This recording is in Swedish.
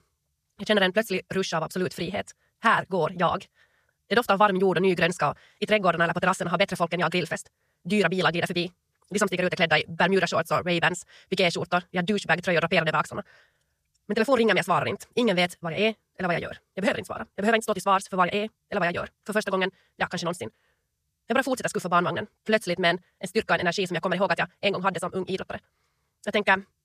Jag känner en plötslig rusch av absolut frihet. Här går jag. Det doftar varm jord och ny grönska i trädgårdarna eller på terrasserna har bättre folk än jag grillfest. Dyra bilar glider förbi. Vi som stiger ut är klädda i shorts och Ray-Bans, pikéskjortor, Vi har douchebag-tröjor draperade över axlarna. Min telefon ringer men jag svarar inte. Ingen vet var jag är eller vad jag gör. Jag behöver inte svara. Jag behöver inte stå till svars för var jag är eller vad jag gör. För första gången Ja, kanske någonsin. Jag bara fortsätter skuffa barnvagnen. Plötsligt med en, en styrka och en energi som jag kommer ihåg att jag en gång hade som ung idrottare. Jag tänker,